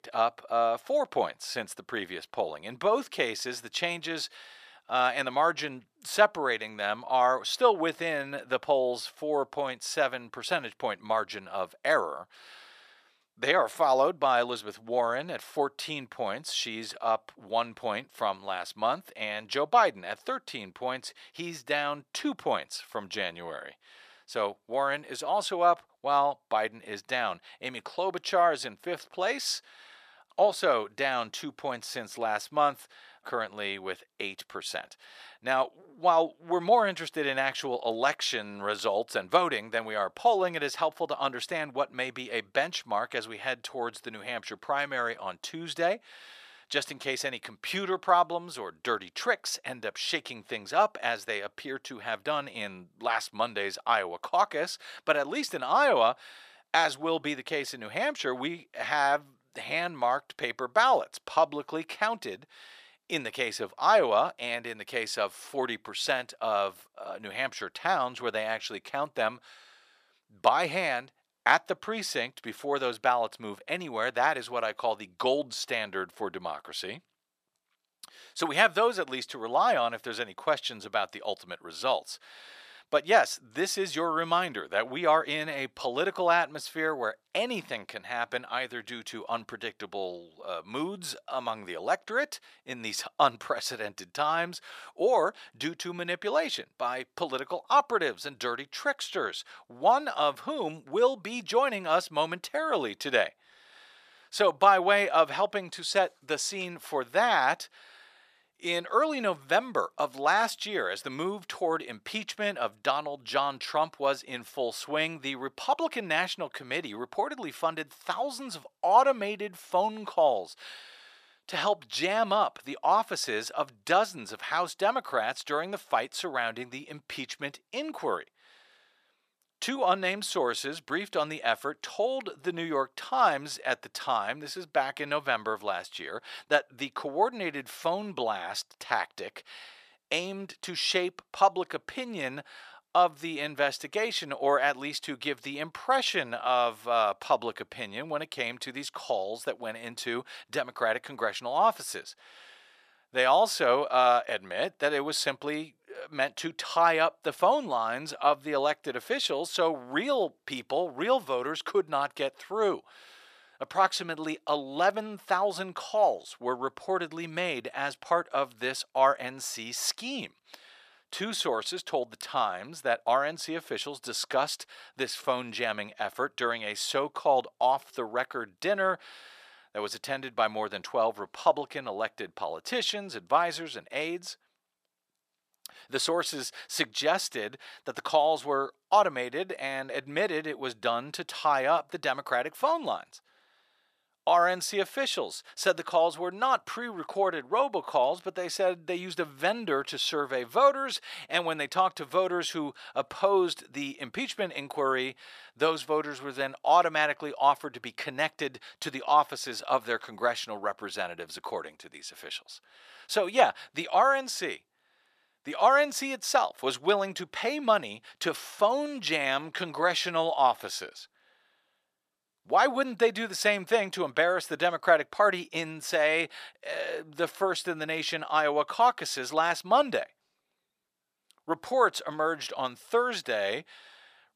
up uh, four points since the previous polling. In both cases, the changes uh, and the margin separating them are still within the poll's 4.7 percentage point margin of error. They are followed by Elizabeth Warren at 14 points. She's up one point from last month. And Joe Biden at 13 points. He's down two points from January. So, Warren is also up while Biden is down. Amy Klobuchar is in fifth place, also down two points since last month. Currently with 8%. Now, while we're more interested in actual election results and voting than we are polling, it is helpful to understand what may be a benchmark as we head towards the New Hampshire primary on Tuesday, just in case any computer problems or dirty tricks end up shaking things up, as they appear to have done in last Monday's Iowa caucus. But at least in Iowa, as will be the case in New Hampshire, we have hand marked paper ballots publicly counted. In the case of Iowa and in the case of 40% of uh, New Hampshire towns, where they actually count them by hand at the precinct before those ballots move anywhere, that is what I call the gold standard for democracy. So we have those at least to rely on if there's any questions about the ultimate results. But yes, this is your reminder that we are in a political atmosphere where anything can happen, either due to unpredictable uh, moods among the electorate in these unprecedented times, or due to manipulation by political operatives and dirty tricksters, one of whom will be joining us momentarily today. So, by way of helping to set the scene for that, in early November of last year, as the move toward impeachment of Donald John Trump was in full swing, the Republican National Committee reportedly funded thousands of automated phone calls to help jam up the offices of dozens of House Democrats during the fight surrounding the impeachment inquiry. Two unnamed sources briefed on the effort told the New York Times at the time, this is back in November of last year, that the coordinated phone blast tactic aimed to shape public opinion of the investigation, or at least to give the impression of uh, public opinion when it came to these calls that went into Democratic congressional offices. They also uh, admit that it was simply meant to tie up the phone lines of the elected officials so real people, real voters could not get through. Approximately 11,000 calls were reportedly made as part of this RNC scheme. Two sources told The Times that RNC officials discussed this phone jamming effort during a so called off the record dinner. That was attended by more than 12 Republican elected politicians, advisors, and aides. The sources suggested that the calls were automated and admitted it was done to tie up the Democratic phone lines. RNC officials said the calls were not pre recorded robocalls, but they said they used a vendor to survey voters. And when they talked to voters who opposed the impeachment inquiry, those voters were then automatically offered to be connected to the offices of their congressional representatives, according to these officials. So, yeah, the RNC, the RNC itself was willing to pay money to phone jam congressional offices. Why wouldn't they do the same thing to embarrass the Democratic Party in say uh, the first in the nation Iowa caucuses last Monday? Reports emerged on Thursday